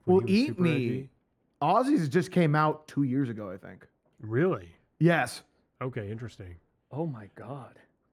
Well, Eat Me heavy. Aussies just came out two years ago, I think. Really? Yes. Okay, interesting. Oh my god.